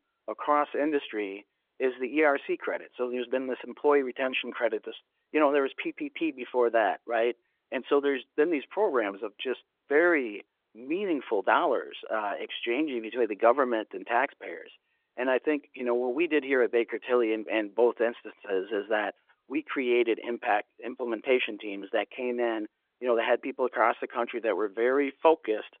across industry, is the ERC credit. So there's been this employee retention credit. This, you know, there was PPP before that, right? And so there's been these programs of just very meaningful dollars uh, exchanging between the government and taxpayers. And I think you know what we did here at Baker Tilly in, in both instances is that we created impact implementation teams that came in you know that had people across the country that were very focused